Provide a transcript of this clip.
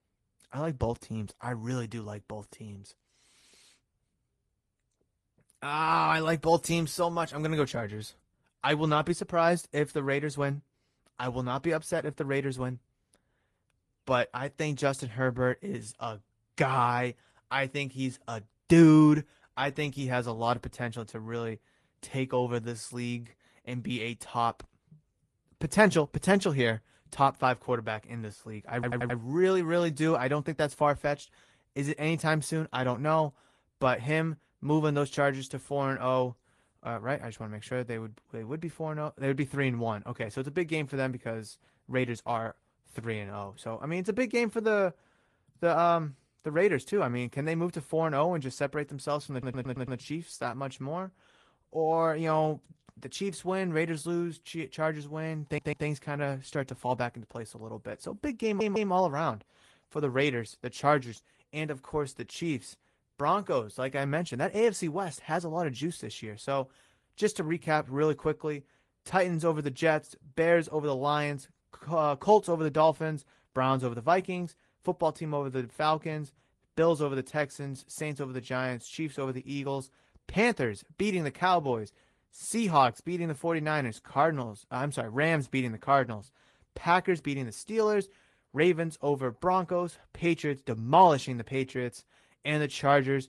I like both teams. I really do like both teams. Ah, oh, I like both teams so much. I'm gonna go Chargers. I will not be surprised if the Raiders win. I will not be upset if the Raiders win. But I think Justin Herbert is a guy. I think he's a dude. I think he has a lot of potential to really take over this league and be a top potential, potential here top 5 quarterback in this league. I really really do. I don't think that's far-fetched. Is it anytime soon? I don't know. But him moving those charges to 4 and 0, right? I just want to make sure they would they would be 4 and 0. They would be 3 and 1. Okay. So it's a big game for them because Raiders are 3 and 0. So I mean, it's a big game for the the um the Raiders too. I mean, can they move to 4 0 and just separate themselves from the Chiefs that much more? Or, you know, the Chiefs win, Raiders lose, Chargers win. Things kind of start to fall back into place a little bit. So, big game all around for the Raiders, the Chargers, and of course, the Chiefs. Broncos, like I mentioned, that AFC West has a lot of juice this year. So, just to recap really quickly Titans over the Jets, Bears over the Lions, Colts over the Dolphins, Browns over the Vikings, football team over the Falcons, Bills over the Texans, Saints over the Giants, Chiefs over the Eagles, Panthers beating the Cowboys. Seahawks beating the 49ers. Cardinals. I'm sorry. Rams beating the Cardinals. Packers beating the Steelers. Ravens over Broncos. Patriots demolishing the Patriots. And the Chargers